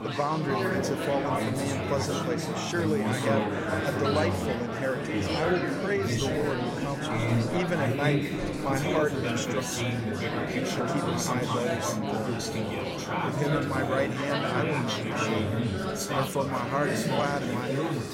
The boundary lines have fallen for me in pleasant places. Surely I have a delightful inheritance. I will praise the Lord who counsels me. Even at night, my heart instructs me. I keep my eyes always on the Lord. With him at my right hand, I will not be shaken. Therefore, my heart is glad and my